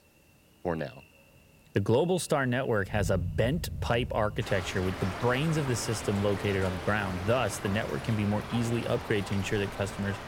for now. The Global Star network has a bent pipe architecture with the brains of the system located on the ground. Thus, the network can be more easily upgraded to ensure that customers